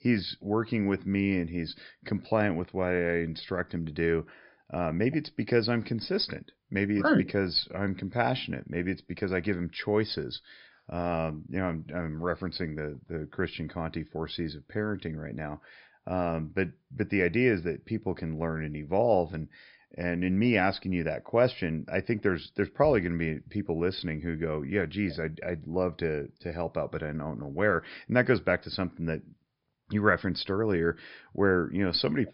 he's working with me and he's compliant with what I instruct him to do? Uh, Maybe it's because I'm consistent. Maybe it's because I'm compassionate maybe it's because I give them choices. Um, you know I'm, I'm referencing the the Christian Conti four Seas of parenting right now um, but but the idea is that people can learn and evolve and and in me asking you that question, I think there's there's probably going to be people listening who go, yeah geez, I'd, I'd love to to help out, but I don't know where And that goes back to something that you referenced earlier where you know somebody p-